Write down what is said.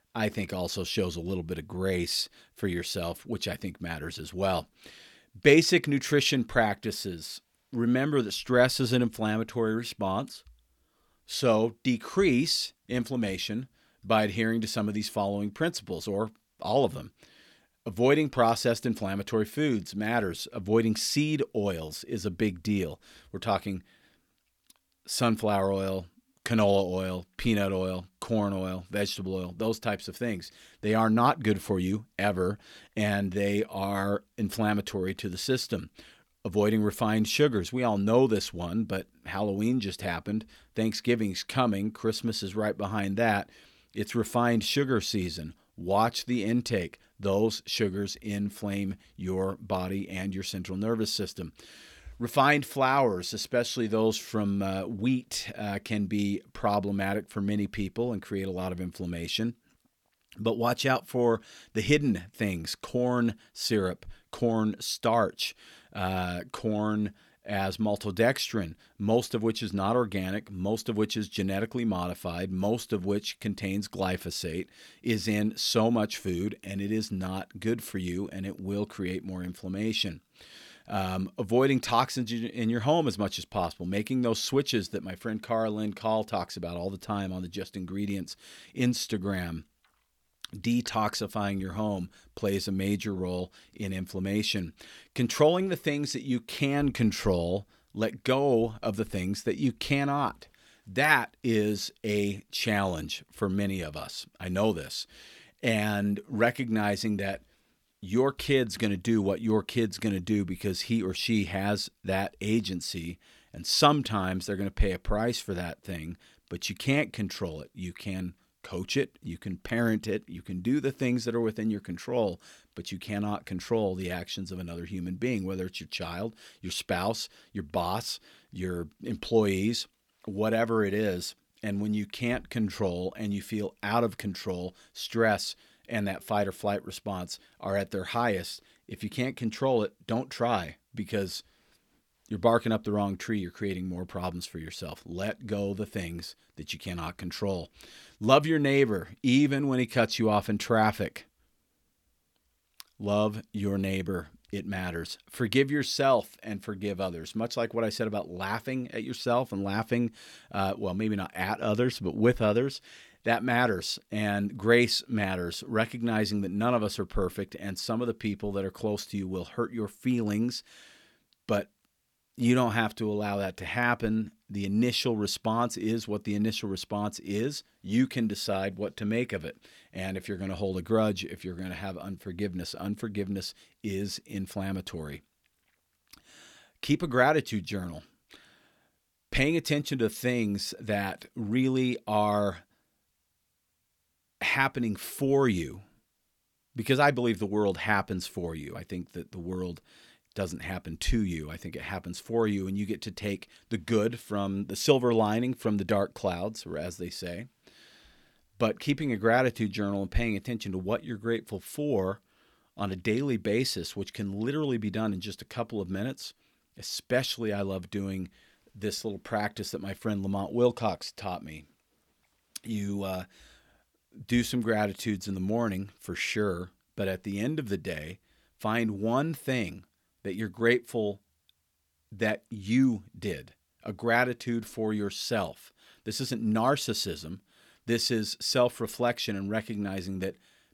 I think, also shows a little bit of grace for yourself, which I think matters as well. Basic nutrition practices. Remember that stress is an inflammatory response, so decrease inflammation by adhering to some of these following principles, or all of them. Avoiding processed inflammatory foods matters, avoiding seed oils is a big deal. We're talking sunflower oil. Canola oil, peanut oil, corn oil, vegetable oil, those types of things. They are not good for you ever, and they are inflammatory to the system. Avoiding refined sugars. We all know this one, but Halloween just happened. Thanksgiving's coming. Christmas is right behind that. It's refined sugar season. Watch the intake. Those sugars inflame your body and your central nervous system. Refined flours, especially those from uh, wheat, uh, can be problematic for many people and create a lot of inflammation. But watch out for the hidden things corn syrup, corn starch, uh, corn as maltodextrin, most of which is not organic, most of which is genetically modified, most of which contains glyphosate, is in so much food and it is not good for you and it will create more inflammation. Um, avoiding toxins in your home as much as possible, making those switches that my friend Carolyn Call talks about all the time on the Just Ingredients Instagram. Detoxifying your home plays a major role in inflammation. Controlling the things that you can control, let go of the things that you cannot. That is a challenge for many of us. I know this. And recognizing that. Your kid's going to do what your kid's going to do because he or she has that agency. And sometimes they're going to pay a price for that thing, but you can't control it. You can coach it, you can parent it, you can do the things that are within your control, but you cannot control the actions of another human being, whether it's your child, your spouse, your boss, your employees, whatever it is. And when you can't control and you feel out of control, stress and that fight-or-flight response are at their highest if you can't control it don't try because you're barking up the wrong tree you're creating more problems for yourself let go of the things that you cannot control love your neighbor even when he cuts you off in traffic love your neighbor it matters forgive yourself and forgive others much like what i said about laughing at yourself and laughing uh, well maybe not at others but with others. That matters, and grace matters. Recognizing that none of us are perfect, and some of the people that are close to you will hurt your feelings, but you don't have to allow that to happen. The initial response is what the initial response is. You can decide what to make of it. And if you're going to hold a grudge, if you're going to have unforgiveness, unforgiveness is inflammatory. Keep a gratitude journal. Paying attention to things that really are. Happening for you because I believe the world happens for you. I think that the world doesn't happen to you, I think it happens for you, and you get to take the good from the silver lining from the dark clouds, or as they say. But keeping a gratitude journal and paying attention to what you're grateful for on a daily basis, which can literally be done in just a couple of minutes, especially I love doing this little practice that my friend Lamont Wilcox taught me. You, uh, do some gratitudes in the morning for sure, but at the end of the day, find one thing that you're grateful that you did. A gratitude for yourself. This isn't narcissism, this is self reflection and recognizing that